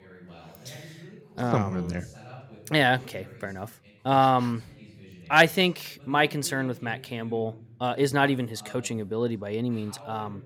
Um, in there. Yeah. Okay. Fair enough. Um, I think my concern with Matt Campbell uh, is not even his coaching ability by any means. Um,